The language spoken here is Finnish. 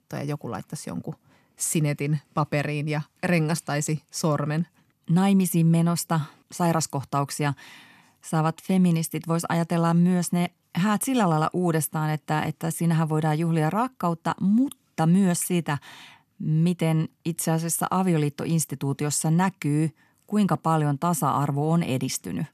ja joku laittaisi jonkun sinetin paperiin ja rengastaisi sormen. Naimisiin menosta sairaskohtauksia saavat feministit voisi ajatella myös ne häät sillä lailla uudestaan, että, että sinähän voidaan juhlia rakkautta, mutta myös siitä, miten itse asiassa avioliittoinstituutiossa näkyy, kuinka paljon tasa-arvo on edistynyt.